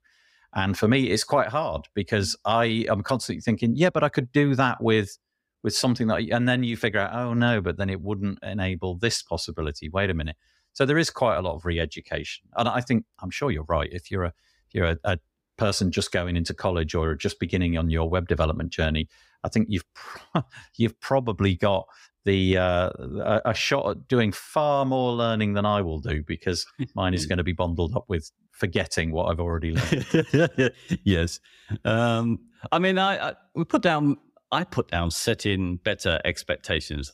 and for me, it's quite hard because I am constantly thinking, "Yeah, but I could do that with, with something that." I, and then you figure out, "Oh no, but then it wouldn't enable this possibility." Wait a minute. So there is quite a lot of re-education, and I think I'm sure you're right. If you're a if you're a, a person just going into college or just beginning on your web development journey, I think you've pr- you've probably got the uh, a shot at doing far more learning than I will do because mine is going to be bundled up with. Forgetting what I've already learned yes um, I mean I, I we put down I put down setting better expectations